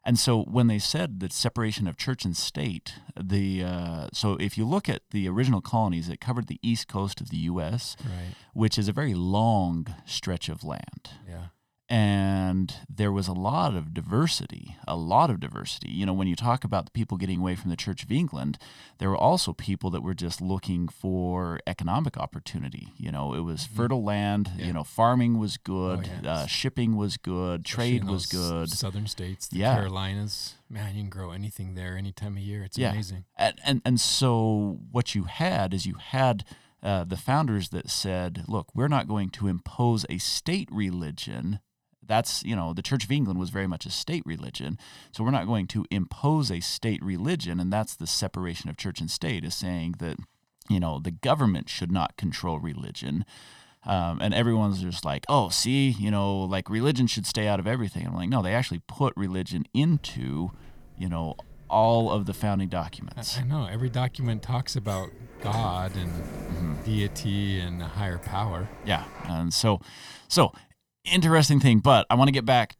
and so when they said that separation of church and state, the uh, so if you look at the original colonies that covered the east coast of the U.S., right, which is a very long stretch of land, yeah and there was a lot of diversity a lot of diversity you know when you talk about the people getting away from the church of england there were also people that were just looking for economic opportunity you know it was fertile land yeah. you know farming was good oh, yeah. uh, shipping was good Actually trade was good southern states the yeah. carolinas man you can grow anything there any time of year it's yeah. amazing and, and and so what you had is you had uh, the founders that said look we're not going to impose a state religion that's you know the Church of England was very much a state religion, so we're not going to impose a state religion, and that's the separation of church and state is saying that you know the government should not control religion, um, and everyone's just like, oh, see, you know, like religion should stay out of everything. I'm like, no, they actually put religion into, you know, all of the founding documents. I, I know every document talks about God and mm-hmm. deity and a higher power. Yeah, and so, so. Interesting thing, but I want to get back